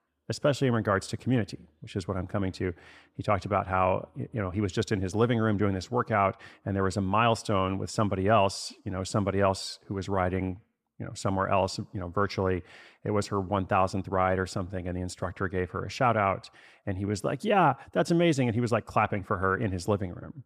especially in regards to community which is what i'm coming to he talked about how you know he was just in his living room doing this workout and there was a milestone with somebody else you know somebody else who was riding you know, somewhere else, you know, virtually. It was her 1000th ride or something. And the instructor gave her a shout out. And he was like, Yeah, that's amazing. And he was like clapping for her in his living room,